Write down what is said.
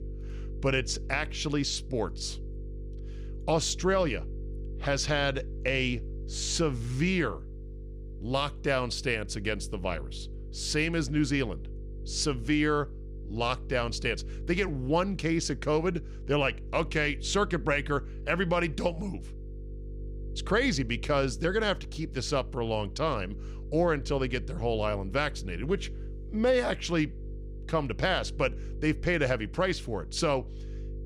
but it's actually sports. Australia has had a severe lockdown stance against the virus. Same as New Zealand. Severe lockdown stance. They get one case of COVID. They're like, okay, circuit breaker, everybody don't move. It's crazy because they're going to have to keep this up for a long time or until they get their whole island vaccinated, which may actually come to pass, but they've paid a heavy price for it. So,